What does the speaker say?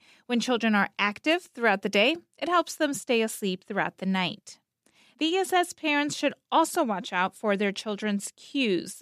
When children are active throughout the day, it helps them stay asleep throughout the night. The ESS parents should also watch out for their children's cues